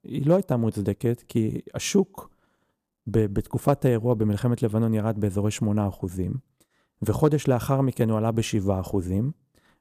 היא לא הייתה מוצדקת, כי השוק ב- בתקופת האירוע במלחמת לבנון ירד באזורי 8%, וחודש לאחר מכן הוא עלה ב-7%,